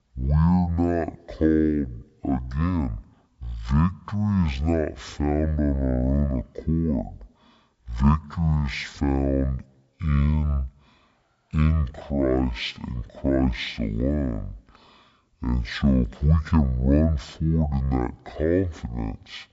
we're not called again victory is not found on our own accord victory is found in, in Christ and Christ alone and so if we can run forward in that confidence